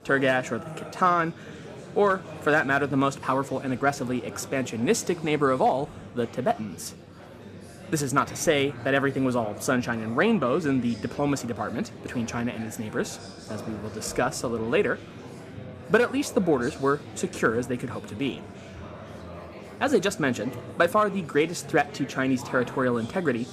Turkish or the Khitan, or, for that matter, the most powerful and aggressively expansionistic neighbor of all, the Tibetans. This is not to say that everything was all sunshine and rainbows in the diplomacy department between China and its neighbors as we will discuss a little later but at least the borders were secure as they could hope to be as i just mentioned by far the greatest threat to chinese territorial integrity